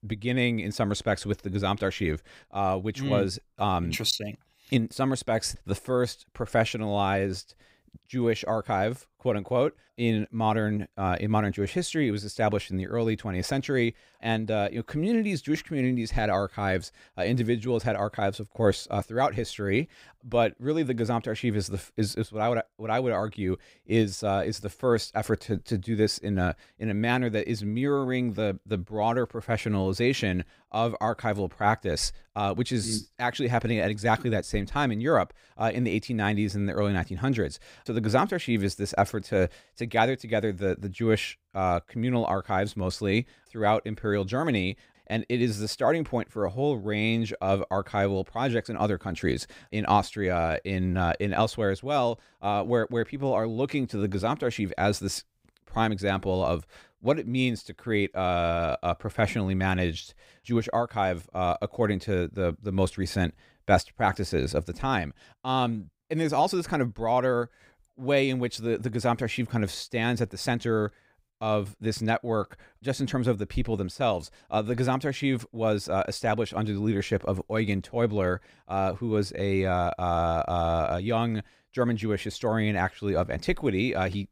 beginning in some respects with the Gazamt Archive, uh, which mm. was um, interesting in some respects the first professionalized. Jewish Archive. "Quote unquote in modern uh, in modern Jewish history it was established in the early 20th century and uh, you know communities Jewish communities had archives uh, individuals had archives of course uh, throughout history but really the Gazamtar archive is the is, is what I would what I would argue is uh, is the first effort to, to do this in a in a manner that is mirroring the the broader professionalization of archival practice uh, which is mm. actually happening at exactly that same time in Europe uh, in the 1890s and the early 1900s so the Gazam archive is this effort to to gather together the the Jewish uh, communal archives mostly throughout Imperial Germany and it is the starting point for a whole range of archival projects in other countries in Austria in uh, in elsewhere as well uh, where where people are looking to the Gesamtarchiv as this prime example of what it means to create a, a professionally managed Jewish archive uh, according to the the most recent best practices of the time um, and there's also this kind of broader, way in which the, the Gesamtarchiv kind of stands at the center of this network, just in terms of the people themselves. Uh, the Archive was uh, established under the leadership of Eugen Teubler, uh, who was a, uh, uh, a young German Jewish historian, actually of antiquity. Uh, he